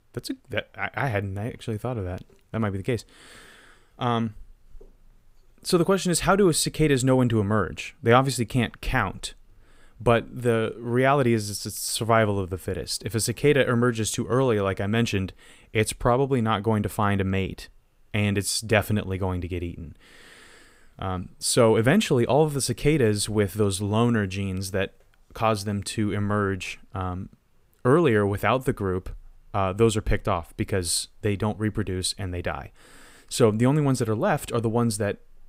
That's a, that I hadn't actually thought of that. That might be the case. Um, so the question is, how do cicadas know when to emerge? They obviously can't count, but the reality is, it's a survival of the fittest. If a cicada emerges too early, like I mentioned, it's probably not going to find a mate, and it's definitely going to get eaten. Um, so eventually, all of the cicadas with those loner genes that cause them to emerge um, earlier without the group, uh, those are picked off because they don't reproduce and they die. So the only ones that are left are the ones that